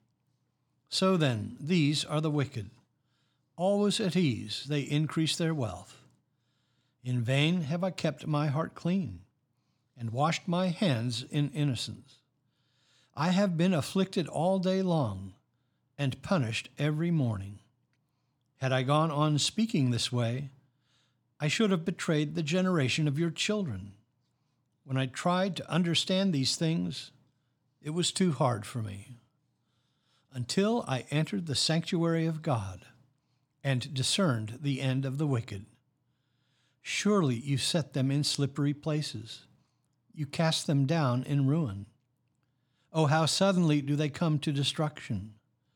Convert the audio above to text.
So then, these are the wicked. Always at ease, they increase their wealth. In vain have I kept my heart clean, and washed my hands in innocence. I have been afflicted all day long, and punished every morning. Had I gone on speaking this way, I should have betrayed the generation of your children. When I tried to understand these things, it was too hard for me. Until I entered the sanctuary of God and discerned the end of the wicked, surely you set them in slippery places. You cast them down in ruin. Oh, how suddenly do they come to destruction,